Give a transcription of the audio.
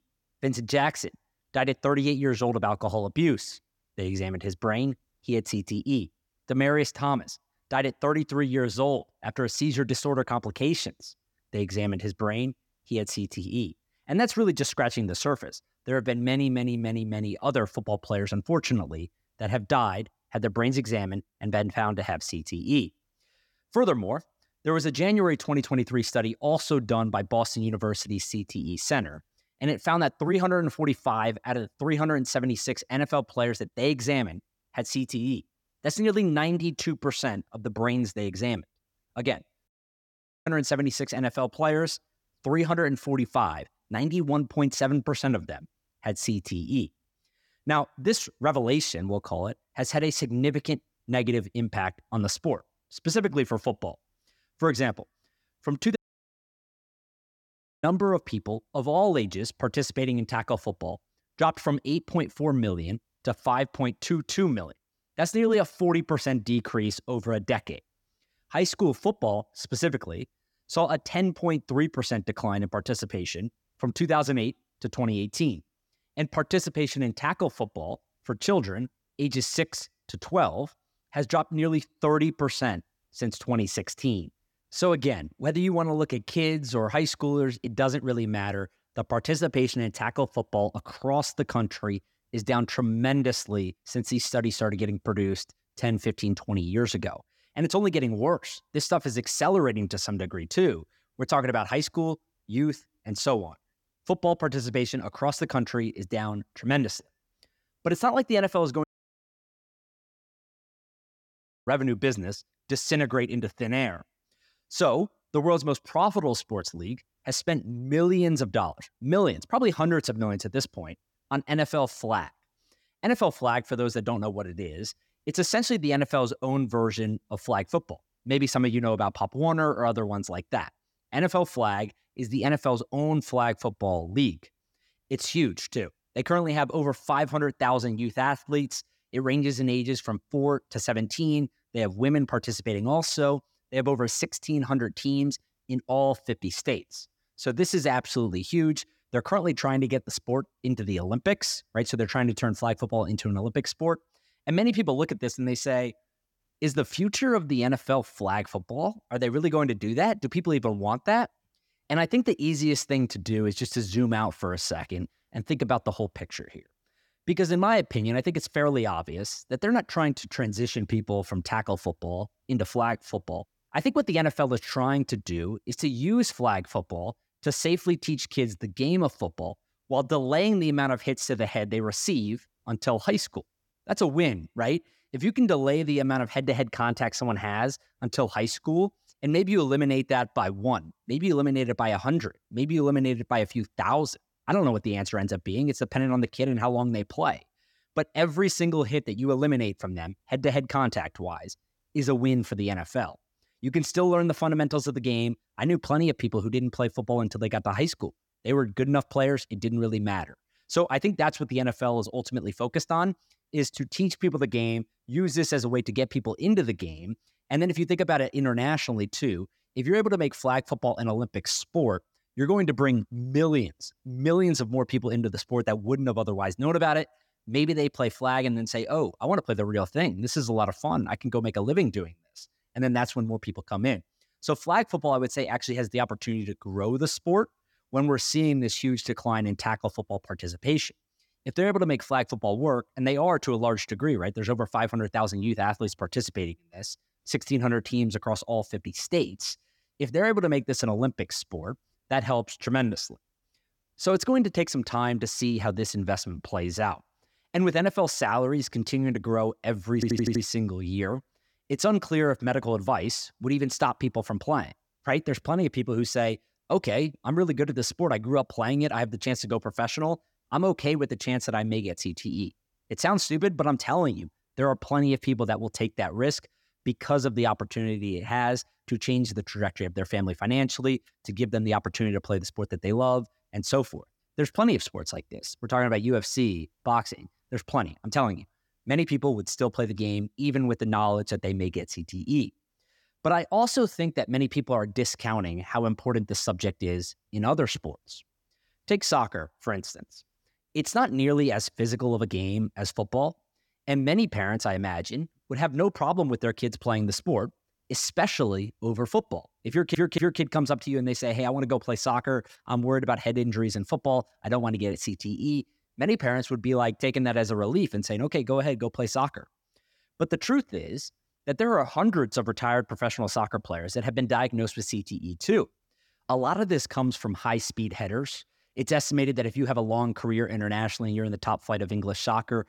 Vincent Jackson died at 38 years old of alcohol abuse they examined his brain he had cte demarius thomas died at 33 years old after a seizure disorder complications they examined his brain he had cte and that's really just scratching the surface there have been many many many many other football players unfortunately that have died had their brains examined and been found to have cte furthermore there was a january 2023 study also done by boston university cte center and it found that 345 out of the 376 NFL players that they examined had CTE. That's nearly 92% of the brains they examined. Again, 376 NFL players, 345, 91.7% of them had CTE. Now, this revelation, we'll call it, has had a significant negative impact on the sport, specifically for football. For example, from 2006 number of people of all ages participating in tackle football dropped from 8.4 million to 5.22 million. That's nearly a 40% decrease over a decade. High school football specifically saw a 10.3% decline in participation from 2008 to 2018. And participation in tackle football for children ages 6 to 12 has dropped nearly 30% since 2016. So again, whether you want to look at kids or high schoolers, it doesn't really matter. The participation in tackle football across the country is down tremendously since these studies started getting produced 10, 15, 20 years ago. And it's only getting worse. This stuff is accelerating to some degree, too. We're talking about high school, youth, and so on. Football participation across the country is down tremendously. But it's not like the NFL is going revenue business disintegrate into thin air. So, the world's most profitable sports league has spent millions of dollars, millions, probably hundreds of millions at this point, on NFL flag. NFL flag, for those that don't know what it is, it's essentially the NFL's own version of flag football. Maybe some of you know about Pop Warner or other ones like that. NFL flag is the NFL's own flag football league. It's huge, too. They currently have over 500,000 youth athletes, it ranges in ages from four to 17. They have women participating also. They have over 1,600 teams in all 50 states. So, this is absolutely huge. They're currently trying to get the sport into the Olympics, right? So, they're trying to turn flag football into an Olympic sport. And many people look at this and they say, is the future of the NFL flag football? Are they really going to do that? Do people even want that? And I think the easiest thing to do is just to zoom out for a second and think about the whole picture here. Because, in my opinion, I think it's fairly obvious that they're not trying to transition people from tackle football into flag football i think what the nfl is trying to do is to use flag football to safely teach kids the game of football while delaying the amount of hits to the head they receive until high school that's a win right if you can delay the amount of head-to-head contact someone has until high school and maybe you eliminate that by one maybe eliminate it by a hundred maybe eliminate it by a few thousand i don't know what the answer ends up being it's dependent on the kid and how long they play but every single hit that you eliminate from them head-to-head contact wise is a win for the nfl you can still learn the fundamentals of the game. I knew plenty of people who didn't play football until they got to high school. They were good enough players, it didn't really matter. So, I think that's what the NFL is ultimately focused on is to teach people the game, use this as a way to get people into the game. And then if you think about it internationally too, if you're able to make flag football an Olympic sport, you're going to bring millions, millions of more people into the sport that wouldn't have otherwise known about it. Maybe they play flag and then say, "Oh, I want to play the real thing. This is a lot of fun. I can go make a living doing and then that's when more people come in. So, flag football, I would say, actually has the opportunity to grow the sport when we're seeing this huge decline in tackle football participation. If they're able to make flag football work, and they are to a large degree, right? There's over 500,000 youth athletes participating in this, 1,600 teams across all 50 states. If they're able to make this an Olympic sport, that helps tremendously. So, it's going to take some time to see how this investment plays out. And with NFL salaries continuing to grow every single year, it's unclear if medical advice would even stop people from playing, right? There's plenty of people who say, okay, I'm really good at this sport. I grew up playing it. I have the chance to go professional. I'm okay with the chance that I may get CTE. It sounds stupid, but I'm telling you, there are plenty of people that will take that risk because of the opportunity it has to change the trajectory of their family financially, to give them the opportunity to play the sport that they love, and so forth. There's plenty of sports like this. We're talking about UFC, boxing. There's plenty. I'm telling you. Many people would still play the game even with the knowledge that they may get CTE. But I also think that many people are discounting how important the subject is in other sports. Take soccer, for instance. It's not nearly as physical of a game as football. And many parents, I imagine, would have no problem with their kids playing the sport, especially over football. If your kid comes up to you and they say, hey, I wanna go play soccer, I'm worried about head injuries in football, I don't wanna get a CTE. Many parents would be like taking that as a relief and saying, "Okay, go ahead, go play soccer." But the truth is that there are hundreds of retired professional soccer players that have been diagnosed with CTE too. A lot of this comes from high-speed headers. It's estimated that if you have a long career internationally and you're in the top flight of English soccer,